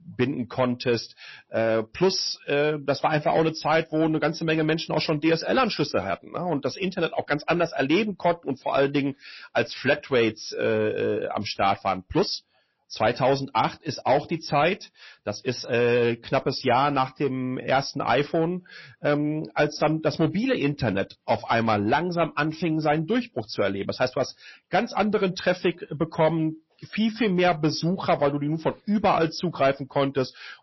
äh, konntest, äh, plus, äh, das war einfach auch eine Zeit, wo eine ganze Menge Menschen auch schon DSL-Anschlüsse hatten, ne? und das Internet auch ganz anders erleben konnten und vor allen Dingen als Flatrates äh, am Start waren, plus, 2008 ist auch die Zeit, das ist äh, knappes Jahr nach dem ersten iPhone, ähm, als dann das mobile Internet auf einmal langsam anfing, seinen Durchbruch zu erleben. Das heißt, du hast ganz anderen Traffic bekommen. Viel, viel mehr Besucher, weil du die nun von überall zugreifen konntest.